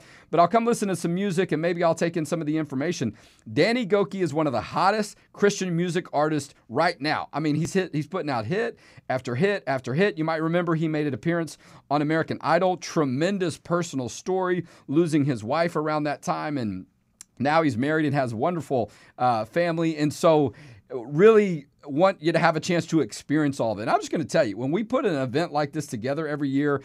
but I'll come listen to some music and maybe I'll take in some of the information. Danny Goki is one of the hottest Christian music artists right now. I mean, he's hit; he's putting out hit after hit after hit. You might remember he made an appearance on American Idol. Tremendous personal story, losing his wife around that time and now he's married and has a wonderful uh, family and so really want you to have a chance to experience all of it and I'm just gonna tell you when we put an event like this together every year